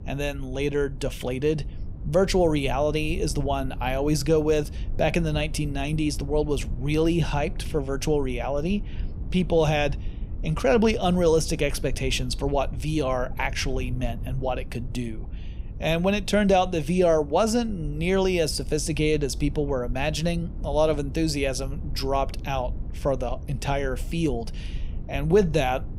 and then later deflated. Virtual reality is the one I always go with. Back in the 1990s, the world was really hyped for virtual reality. People had incredibly unrealistic expectations for what VR actually meant and what it could do. And when it turned out that VR wasn't nearly as sophisticated as people were imagining, a lot of enthusiasm dropped out. For the entire field, and with that